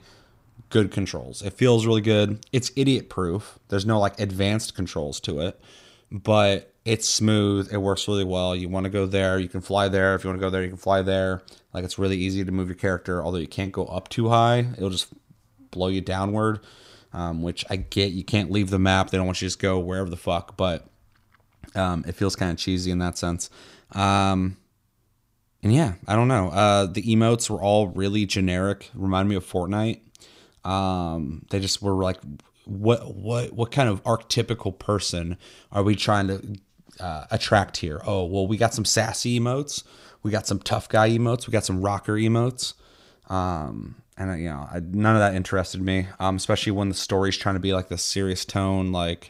good controls it feels really good it's idiot proof there's no like advanced controls to it but it's smooth. It works really well. You want to go there? You can fly there. If you want to go there, you can fly there. Like it's really easy to move your character. Although you can't go up too high, it'll just blow you downward, um, which I get. You can't leave the map. They don't want you to just go wherever the fuck. But um, it feels kind of cheesy in that sense. Um, and yeah, I don't know. Uh, the emotes were all really generic. It reminded me of Fortnite. Um, they just were like, what, what, what kind of archetypical person are we trying to? Uh, attract here. Oh, well, we got some sassy emotes. We got some tough guy emotes. We got some rocker emotes. Um and I, you know, I, none of that interested me. Um especially when the story's trying to be like this serious tone like